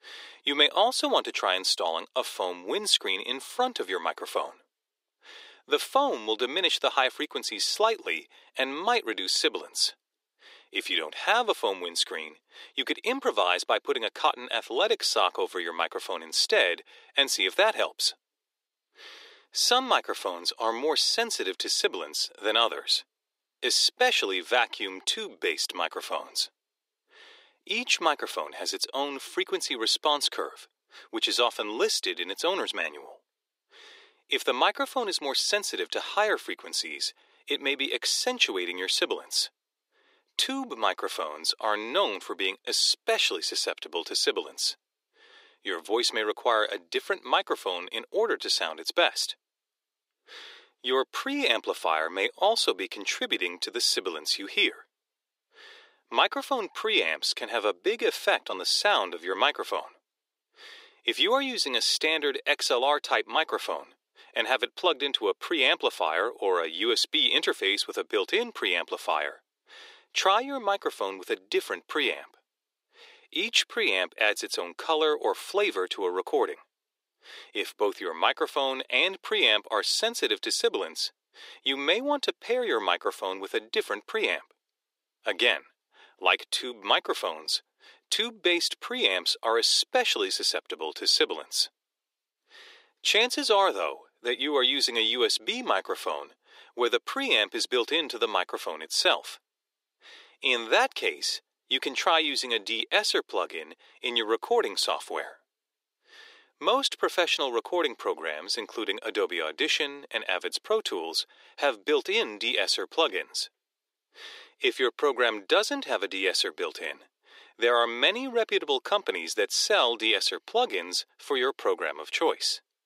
You may also want to try installing a foam windscreen in front of your microphone. The foam will diminish the high frequencies slightly and might reduce sibilance. If you don't have a foam windscreen, you could improvise by putting a cotton athletic sock over your microphone instead and see if that helps. Some microphones are more sensitive to sibilance than others, especially vacuum tube-based microphones. Each microphone has its own frequency response curve, which is often listed in its owner's manual. If the microphone is more sensitive to higher frequencies, it may be accentuating your sibilance. Tube microphones are known for being especially susceptible to sibilance. Your voice may require a different microphone in order to sound its best. Your preamplifier may also be contributing to the sibilance you hear. Microphone preamps can have a big effect on the sound of your microphone. If you are using a standard XLR type microphone and have it plugged into a preamplifier or a USB interface with a built in preamplifier, try your microphone with a different preamp. Each preamp adds its own color or flavor to a recording. If both your microphone and preamp are sensitive to sibilance, you may want to pair your microphone with a different preamp. Again, like tube microphones tube based preamps are especially susceptible to sibilance chances are though that you are using a usb microphone where the preamp is built into the microphone itself in that case you can try using a dssr plugin in your recording software most professional recording programs including adobe audition and avid's pro tools have built in dssr plugins if your program doesn't have a DSR built in, there are many reputable companies that sell DSR plugins for your program of choice.